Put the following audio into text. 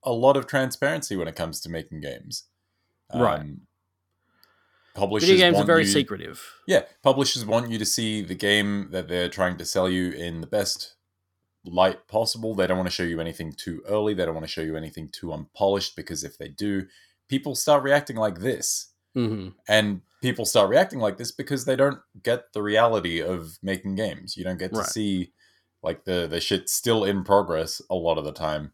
a lot of transparency when it comes to making games. Um, right publishers Video games are very you, secretive yeah publishers want you to see the game that they're trying to sell you in the best light possible they don't want to show you anything too early they don't want to show you anything too unpolished because if they do people start reacting like this mm-hmm. and people start reacting like this because they don't get the reality of making games you don't get right. to see like the, the shit still in progress a lot of the time